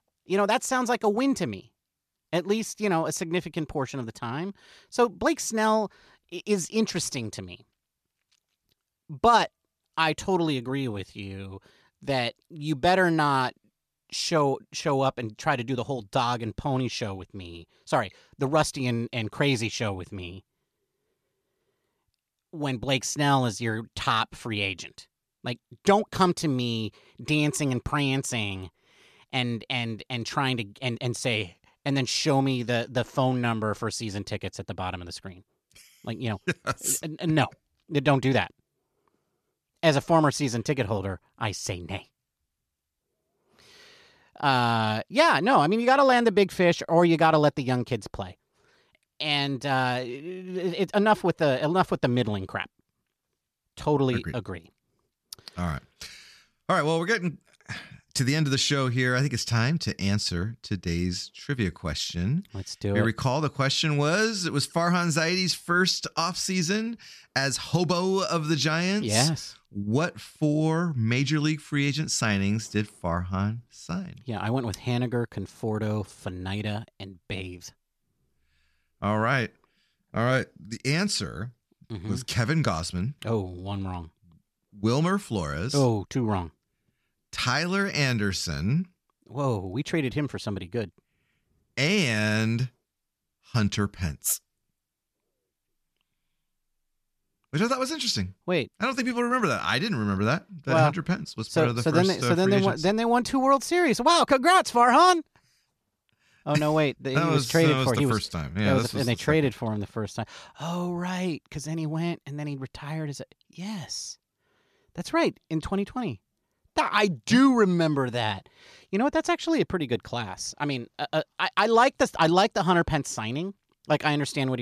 You know, that sounds like a win to me, at least, you know, a significant portion of the time. So Blake Snell is interesting to me. But I totally agree with you that you better not show show up and try to do the whole dog and pony show with me. Sorry, the rusty and, and crazy show with me when Blake Snell is your top free agent. Like don't come to me dancing and prancing and and and trying to and and say and then show me the the phone number for season tickets at the bottom of the screen. Like you know, yes. no. Don't do that. As a former season ticket holder, I say nay. Uh yeah, no. I mean you got to land the big fish or you got to let the young kids play and uh it, it, enough with the enough with the middling crap totally Agreed. agree all right all right well we're getting to the end of the show here i think it's time to answer today's trivia question let's do May it you recall the question was it was farhan Zaidi's first offseason as hobo of the giants yes what four major league free agent signings did farhan sign yeah i went with hanniger conforto finita and Baves. All right, all right. The answer mm-hmm. was Kevin Gosman. Oh, one wrong. Wilmer Flores. Oh, two wrong. Tyler Anderson. Whoa, we traded him for somebody good. And Hunter Pence, which I thought was interesting. Wait, I don't think people remember that. I didn't remember that. That well, Hunter Pence was so, part of the so first. Then they, uh, so free then, they won, then they won two World Series. Wow, congrats, Farhan. Oh no! Wait, the, that he was, was traded that for. Was the he first was, time, yeah, was, this and they the traded time. for him the first time. Oh right, because then he went and then he retired as a yes. That's right. In twenty twenty, I do remember that. You know what? That's actually a pretty good class. I mean, uh, uh, I, I like this. I like the Hunter Pence signing. Like, I understand what